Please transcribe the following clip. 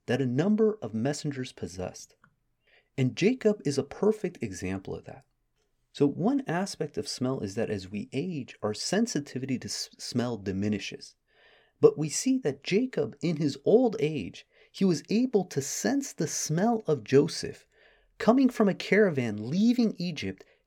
that a number of messengers possessed. And Jacob is a perfect example of that. So, one aspect of smell is that as we age, our sensitivity to s- smell diminishes. But we see that Jacob, in his old age, he was able to sense the smell of Joseph coming from a caravan leaving Egypt,